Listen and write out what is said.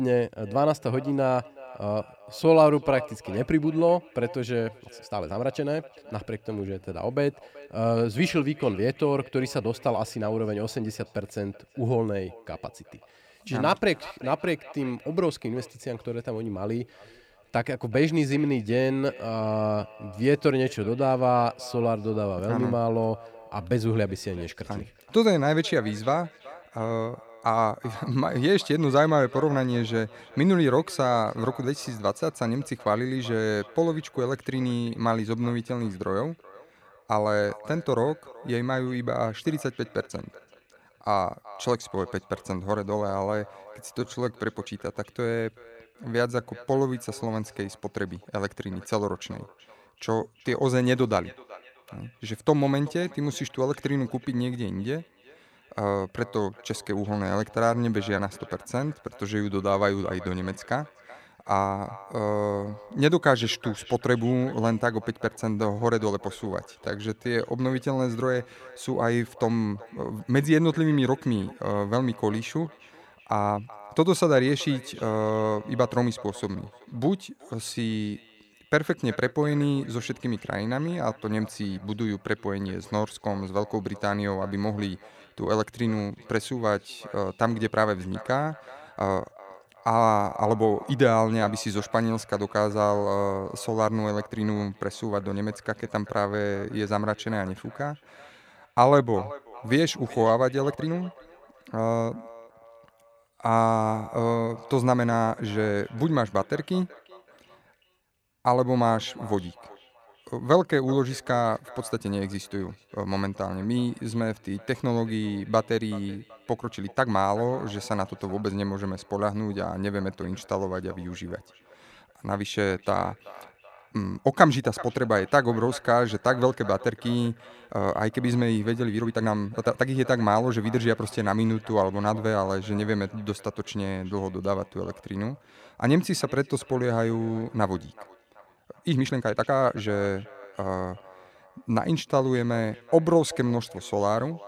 12. hodina uh, soláru prakticky nepribudlo, pretože asi stále zamračené, napriek tomu, že je teda obed. Uh, zvýšil výkon vietor, ktorý sa dostal asi na úroveň 80 uholnej kapacity. Čiže napriek, napriek tým obrovským investíciám, ktoré tam oni mali, tak ako bežný zimný deň uh, vietor niečo dodáva, solár dodáva veľmi ano. málo a bez uhlia by si aj neškrtli. Toto je najväčšia výzva. Uh, a je ešte jedno zaujímavé porovnanie, že minulý rok sa v roku 2020 sa Nemci chválili, že polovičku elektriny mali z obnoviteľných zdrojov. Ale tento rok jej majú iba 45%. A človek si povie 5% hore-dole, ale keď si to človek prepočíta, tak to je viac ako polovica slovenskej spotreby elektriny celoročnej, čo tie OZE nedodali. Že v tom momente ty musíš tú elektrínu kúpiť niekde inde, preto České uholné elektrárne bežia na 100%, pretože ju dodávajú aj do Nemecka a e, nedokážeš tú spotrebu len tak o 5% hore-dole posúvať. Takže tie obnoviteľné zdroje sú aj v tom medzi jednotlivými rokmi e, veľmi kolíšu. A toto sa dá riešiť e, iba tromi spôsobmi. Buď si perfektne prepojený so všetkými krajinami, a to Nemci budujú prepojenie s Norskom, s Veľkou Britániou, aby mohli tú elektrínu presúvať e, tam, kde práve vzniká. E, a, alebo ideálne, aby si zo Španielska dokázal e, solárnu elektrínu presúvať do Nemecka, keď tam práve je zamračené a nefúka. Alebo vieš uchovávať elektrínu e, a e, to znamená, že buď máš baterky, alebo máš vodík. Veľké úložiska v podstate neexistujú momentálne. My sme v tej technológii, batérií pokročili tak málo, že sa na toto vôbec nemôžeme spoľahnúť a nevieme to inštalovať a využívať. A navyše tá okamžitá spotreba je tak obrovská, že tak veľké baterky, aj keby sme ich vedeli vyrobiť, tak, tak, tak ich je tak málo, že vydržia proste na minútu alebo na dve, ale že nevieme dostatočne dlho dodávať tú elektrínu. A Nemci sa preto spoliehajú na vodík. Ich myšlienka je taká, že... Nainštalujeme obrovské množstvo soláru.